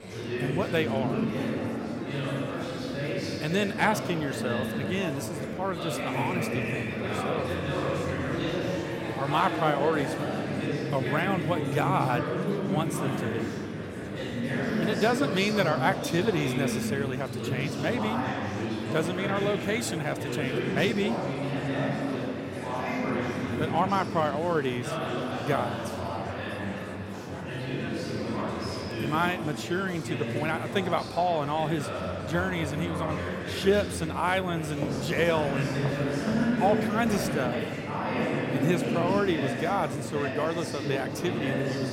and what they are and then asking yourself, and again, this is the part of just the honesty thing with ourselves are my priorities around what God wants them to be? And it doesn't mean that our activities necessarily have to change, maybe. It doesn't mean our location has to change, maybe. But are my priorities God's? Am I maturing to the point? I think about Paul and all his journeys, and he was on ships and islands and jail and all kinds of stuff, and his priority was God's, and so regardless of the activity that he was